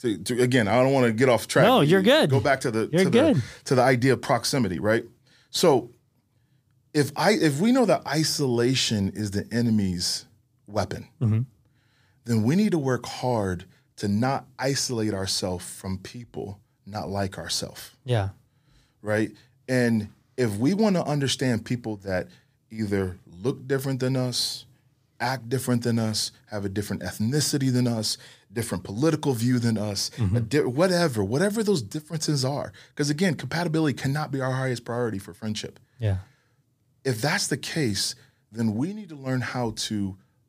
to again i don't want to get off track No, you're go good go back to the, you're to, good. The, to the idea of proximity right so if i if we know that isolation is the enemy's weapon mm-hmm. Then we need to work hard to not isolate ourselves from people not like ourselves. Yeah. Right? And if we want to understand people that either look different than us, act different than us, have a different ethnicity than us, different political view than us, mm-hmm. di- whatever, whatever those differences are, because again, compatibility cannot be our highest priority for friendship. Yeah. If that's the case, then we need to learn how to.